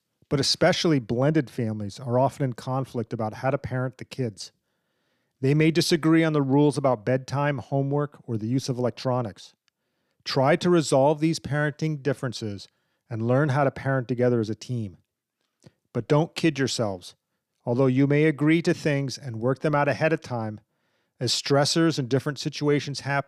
But especially blended families are often in conflict about how to parent the kids. They may disagree on the rules about bedtime, homework, or the use of electronics. Try to resolve these parenting differences and learn how to parent together as a team. But don't kid yourselves. Although you may agree to things and work them out ahead of time, as stressors and different situations